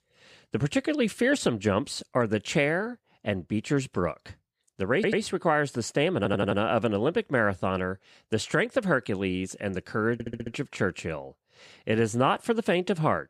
The particularly fearsome jumps are the chair and Beecher's Brook. The race requires the stamina of an Olympic marathoner, the strength of Hercules, and the courage of Churchill. It is not for the faint of